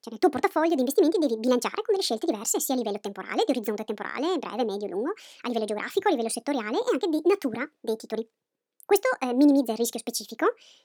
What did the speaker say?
Cioè nel tuo portafoglio di investimenti devi bilanciare con delle scelte diverse sia a livello temporale, di orizzonte temporale, breve, medio, lungo, a livello geografico, a livello settoriale e anche di natura dei titoli. Questo eh, minimizza il rischio specifico.